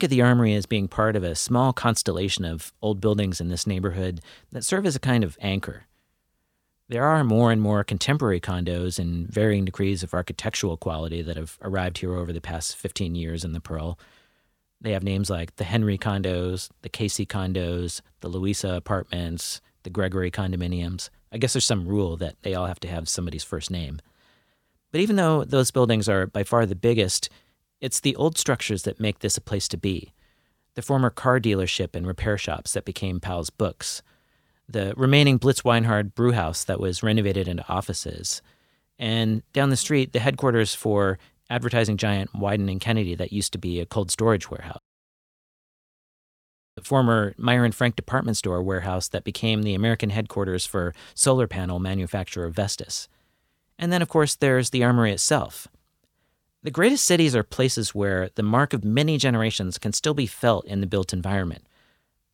of the Armory as being part of a small constellation of old buildings in this neighborhood that serve as a kind of anchor. There are more and more contemporary condos in varying degrees of architectural quality that have arrived here over the past 15 years in the Pearl. They have names like the Henry Condos, the Casey Condos, the Louisa Apartments, the Gregory Condominiums. I guess there's some rule that they all have to have somebody's first name. But even though those buildings are by far the biggest, it's the old structures that make this a place to be. The former car dealership and repair shops that became Powell's Books. The remaining Blitz Weinhard brew house that was renovated into offices. And down the street, the headquarters for advertising giant Wyden and Kennedy that used to be a cold storage warehouse. former Meyer and Frank department store warehouse that became the American headquarters for solar panel manufacturer Vestas. And then, of course, there's the armory itself. The greatest cities are places where the mark of many generations can still be felt in the built environment.